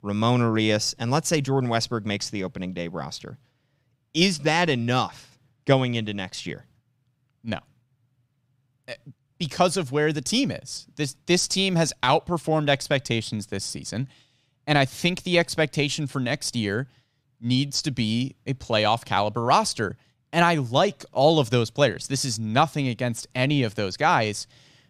Ramon Arias, and let's say Jordan Westberg makes the opening day roster. Is that enough going into next year? No. Because of where the team is. This this team has outperformed expectations this season. And I think the expectation for next year needs to be a playoff caliber roster, and I like all of those players. This is nothing against any of those guys.